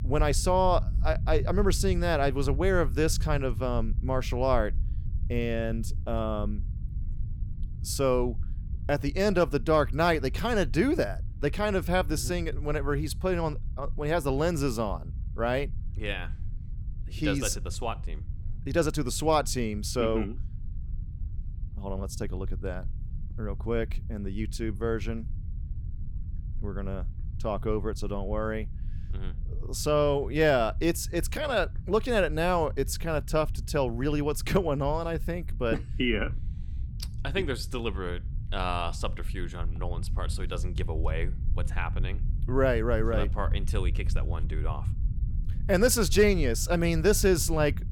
when i saw I, I i remember seeing that i was aware of this kind of um martial art and um so at the end of the dark night they kind of do that they kind of have this mm-hmm. thing whenever he's putting on when he has the lenses on, right? Yeah, he he's, does it to the SWAT team. He does it to the SWAT team. So, mm-hmm. hold on, let's take a look at that real quick in the YouTube version. We're gonna talk over it, so don't worry. Mm-hmm. So, yeah, it's it's kind of looking at it now. It's kind of tough to tell really what's going on. I think, but yeah, I think it, there's deliberate uh Subterfuge on Nolan's part, so he doesn't give away what's happening. Right, right, right. For that part, until he kicks that one dude off. And this is genius. I mean, this is like